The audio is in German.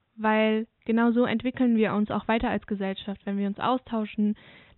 weil genau so entwickeln wir uns auch weiter als Gesellschaft, wenn wir uns austauschen,